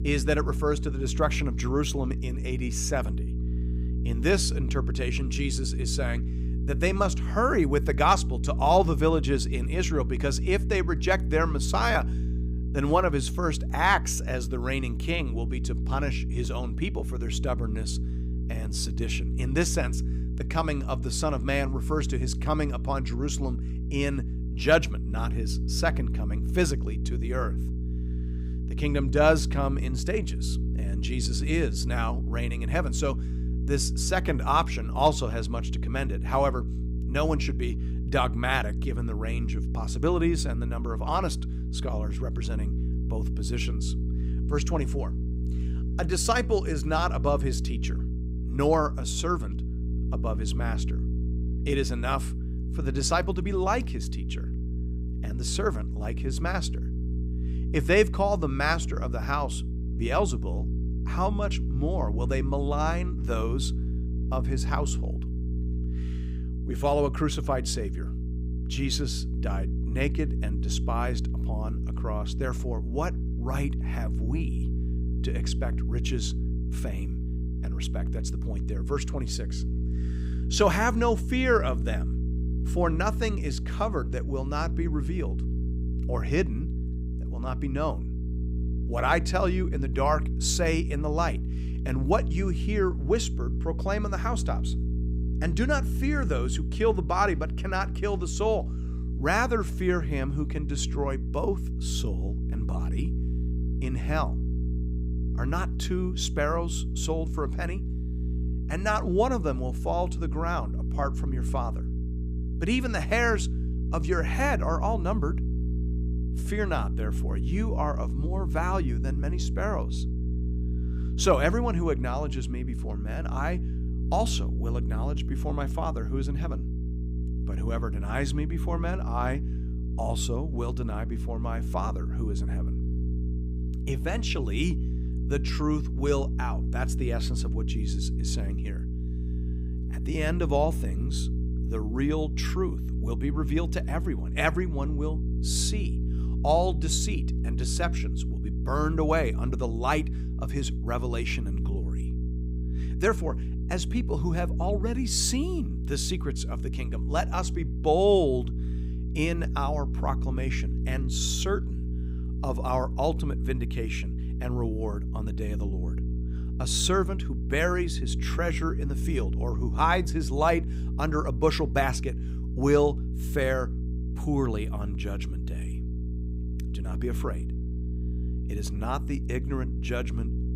is that it refers to the destruction of Jerusalem in AD 70. In this interpretation, Jesus is saying that they must hurry with the gospel to all the villages in Israel because if they reject their Messiah, then one of his first acts as the reigning king will be to punish his own people for their stubbornness and sedition. In this sense, the coming of the Son of Man refers to his coming upon Jerusalem in judgment, not his second coming physically to the earth. The kingdom does come in stages, and Jesus is now reigning in heaven. So, this second option also has much to commend it. However, no one should be dogmatic given the range of possibilities and the number of honest scholars representing both positions. Verse 24 A disciple is not above his teacher, nor a servant above his master. It is enough for the disciple to be like his teacher, and the servant like his master if they have called the master of the house beelzebul how much more will they malign those of his household we follow a crucified saviour jesus died naked and despised upon a cross therefore what right have we to expect riches fame and respect that's the point there verse twenty six. so have no fear of them for nothing is covered that will not be revealed or hidden. That will not be known. What I tell you in the dark, say in the light, and what you hear whispered, proclaim on the housetops. And do not fear those who kill the body, but cannot kill the soul. Rather fear him who can destroy both soul and body in hell. Are not two sparrows sold for a penny? And not one of them will fall to the ground apart from your father. But even the hairs of your head are all numbered. Fear not, therefore, you are of more value than many sparrows. So, everyone who acknowledges me before men, I also will acknowledge before my Father who is in heaven. But whoever denies me before men, I also will deny before my Father who is in heaven. Eventually, the truth will out. That's the essence of what Jesus is saying here. At the end of all things, the real truth will be revealed to everyone, everyone will see. All deceit and deceptions will be burned away under the light of his revelation and glory. Therefore, as people who have already seen the secrets of the kingdom, let us be bold in our proclamation and certain of our ultimate vindication and reward on the day of the Lord. A servant who buries his treasure in the field or who hides his light under a bushel basket will fare poorly on judgment day. Do not be afraid. It is not the ignorant judgment